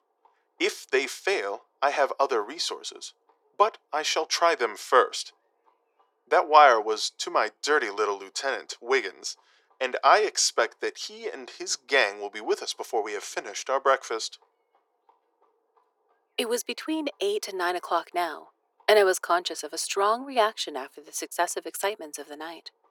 If they fail, I have other resources, but I shall try them first. That wire was to my dirty little lieutenant, Wiggins, and I expect that he and his gang will be with us before we have finished our breakfast. It was between eight and nine o'clock now, and I was conscious of a strong reaction after the successive excitements of the night.